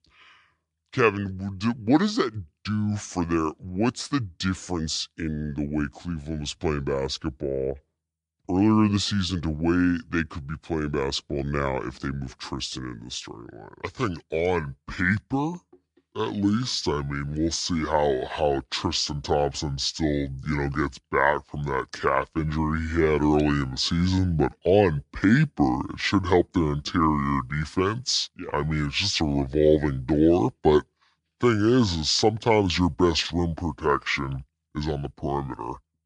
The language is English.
Kevin, what does that do for their? What's the difference in the way Cleveland was playing basketball earlier in the season to way they could be playing basketball now if they move Tristan into the starting lineup? I think on paper at least i mean we'll see how how tristan thompson still you know gets back from that calf injury he had early in the season but on paper it should help their interior defense yeah. i mean it's just a revolving door but thing is is sometimes your best rim protection is on the perimeter